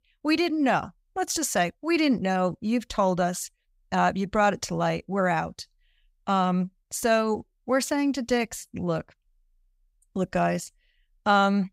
we didn't know let's just say we didn't know you've told us uh, you brought it to light we're out um so we're saying to dicks look look guys um